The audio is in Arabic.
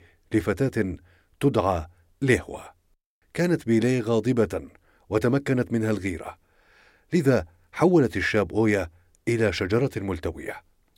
لفتاه تدعى لهوا كانت بيلي غاضبه وتمكنت منها الغيره لذا حولت الشاب اويا الى شجره ملتويه.